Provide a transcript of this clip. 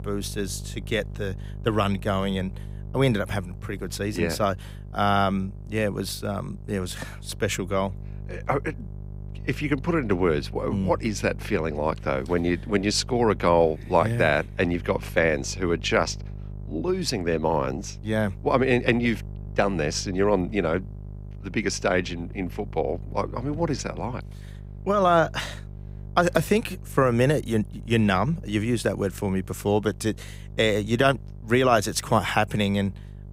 boosters to get the, the run going. And we ended up having a pretty good season. Yeah. So, um, yeah, it was um, yeah, it was a special goal. If you can put it into words, what, mm. what is that feeling like though when you when you score a goal like yeah. that and you've got fans who are just losing their minds? Yeah. Well, I mean, and you've done this, and you're on, you know. The biggest stage in in football. I mean, what is that like? Well, uh, I I think for a minute you you numb. You've used that word for me before, but to, uh, you don't realise it's quite happening. And